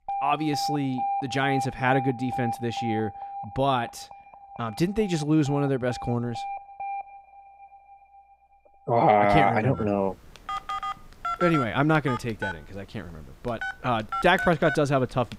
obviously, the Giants have had a good defense this year, but uh, didn't they just lose one of their best corners? I can't. I don't know. Anyway, I'm not gonna take that in because I can't remember. But uh, Dak Prescott does have a tough